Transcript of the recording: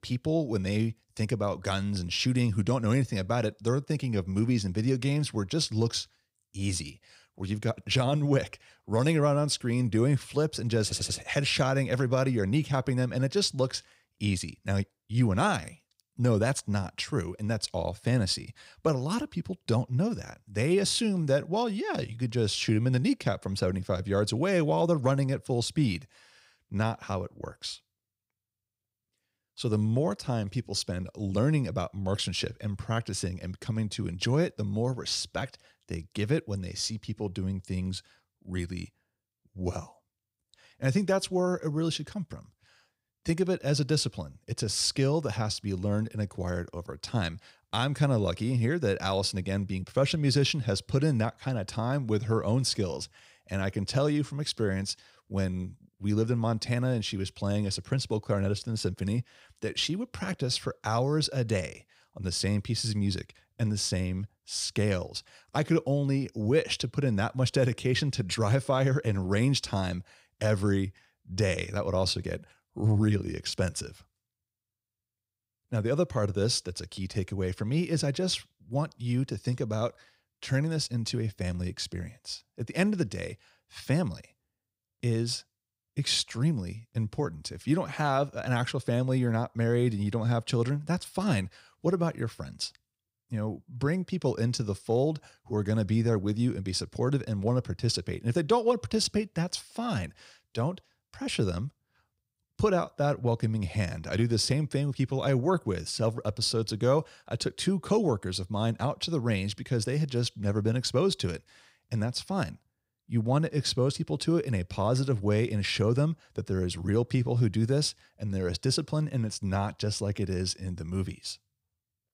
people, when they think about guns and shooting who don't know anything about it, they're thinking of movies and video games where it just looks – Easy, where you've got John Wick running around on screen, doing flips and just headshotting everybody, or kneecapping them, and it just looks easy. Now you and I know that's not true, and that's all fantasy. But a lot of people don't know that. They assume that, well, yeah, you could just shoot him in the kneecap from seventy-five yards away while they're running at full speed. Not how it works. So the more time people spend learning about marksmanship and practicing and coming to enjoy it, the more respect they give it when they see people doing things really well. And I think that's where it really should come from. Think of it as a discipline. It's a skill that has to be learned and acquired over time. I'm kind of lucky here that Allison again being a professional musician has put in that kind of time with her own skills, and I can tell you from experience when we lived in Montana and she was playing as a principal clarinetist in the symphony. That she would practice for hours a day on the same pieces of music and the same scales. I could only wish to put in that much dedication to dry fire and range time every day. That would also get really expensive. Now, the other part of this that's a key takeaway for me is I just want you to think about turning this into a family experience. At the end of the day, family is extremely important. If you don't have an actual family, you're not married, and you don't have children, that's fine. What about your friends? You know, bring people into the fold who are going to be there with you and be supportive and want to participate. And if they don't want to participate, that's fine. Don't pressure them. Put out that welcoming hand. I do the same thing with people I work with. Several episodes ago, I took two coworkers of mine out to the range because they had just never been exposed to it, and that's fine. You want to expose people to it in a positive way and show them that there is real people who do this and there is discipline and it's not just like it is in the movies.